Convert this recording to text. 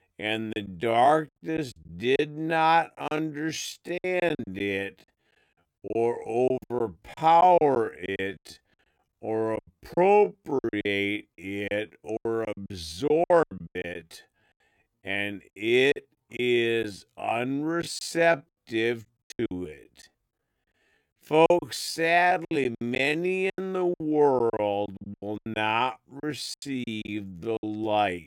and the darkness did not understand it, or overpower it, or appropriate it, or absorb it, and it is unreceptive to it. Folks, sadly, many in the world will not receive the